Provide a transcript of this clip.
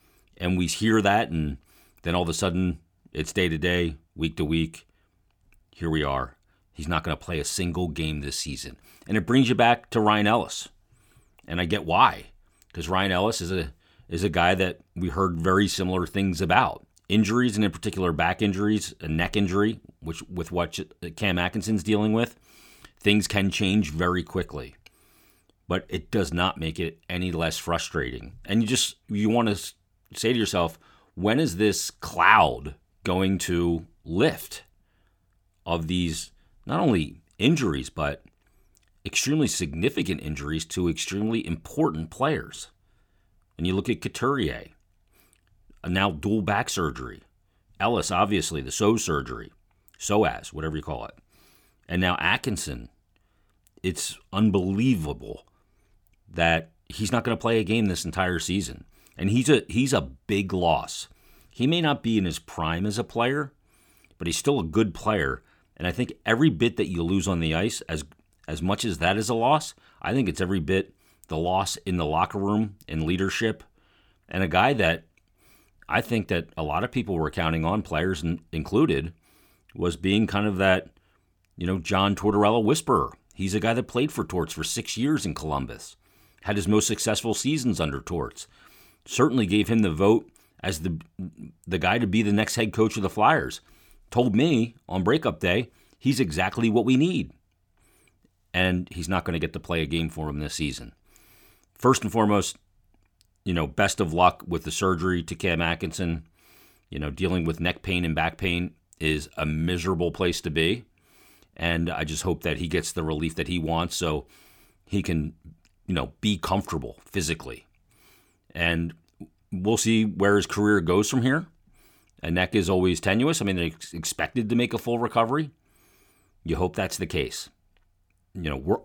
And we hear that, and then all of a sudden, it's day to day, week to week. Here we are. He's not going to play a single game this season, and it brings you back to Ryan Ellis, and I get why, because Ryan Ellis is a is a guy that we heard very similar things about injuries, and in particular, back injuries, a neck injury which with what Cam Atkinson's dealing with, things can change very quickly, but it does not make it any less frustrating. And you just, you want to say to yourself, when is this cloud going to lift of these, not only injuries, but extremely significant injuries to extremely important players? And you look at Couturier, a now dual back surgery, Ellis, obviously the so surgery, so as whatever you call it. And now Atkinson, it's unbelievable that he's not going to play a game this entire season. And he's a he's a big loss. He may not be in his prime as a player, but he's still a good player. And I think every bit that you lose on the ice as as much as that is a loss, I think it's every bit the loss in the locker room and leadership and a guy that I think that a lot of people were counting on players in, included was being kind of that, you know, John Tortorella whisperer. He's a guy that played for Torts for 6 years in Columbus. Had his most successful seasons under Torts. Certainly gave him the vote as the the guy to be the next head coach of the Flyers. Told me on breakup day, he's exactly what we need. And he's not going to get to play a game for him this season. First and foremost, you know, best of luck with the surgery to Cam Atkinson, you know, dealing with neck pain and back pain is a miserable place to be. And I just hope that he gets the relief that he wants so he can, you know, be comfortable physically. And we'll see where his career goes from here. And neck is always tenuous. I mean, they ex- expected to make a full recovery. You hope that's the case. You know, we're